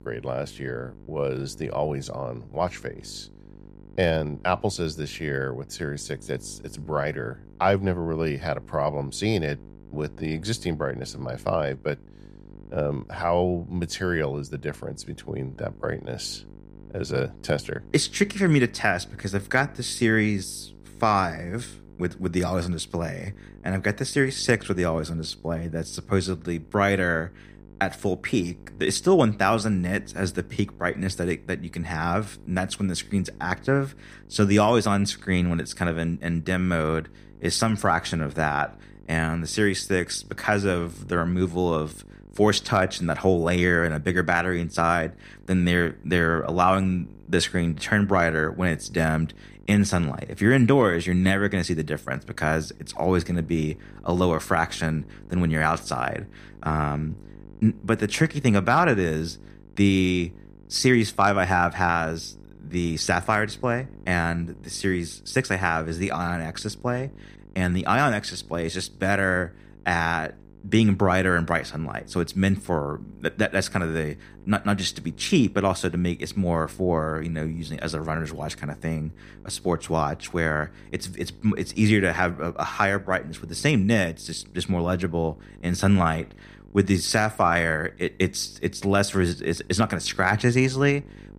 last year was the always on watch face. And Apple says this year with Series Six, it's it's brighter. I've never really had a problem seeing it. With the existing brightness of my five, but um, how material is the difference between that brightness as a tester? It's tricky for me to test because I've got the Series 5 with, with the always on display, and I've got the Series 6 with the always on display that's supposedly brighter at full peak. It's still 1000 nits as the peak brightness that, it, that you can have, and that's when the screen's active. So the always on screen, when it's kind of in, in dim mode, is some fraction of that. And the series six, because of the removal of force touch and that whole layer, and a bigger battery inside, then they're they're allowing the screen to turn brighter when it's dimmed in sunlight. If you're indoors, you're never going to see the difference because it's always going to be a lower fraction than when you're outside. Um, but the tricky thing about it is the series five I have has the sapphire display, and the series six I have is the ion X display. And the Ion X display is just better at being brighter in bright sunlight. So it's meant for, that, that's kind of the, not, not just to be cheap, but also to make, it's more for, you know, using as a runner's watch kind of thing, a sports watch, where it's, it's, it's easier to have a higher brightness with the same nits, just, just more legible in sunlight. With the Sapphire, it, it's, it's less, it's, it's not going to scratch as easily,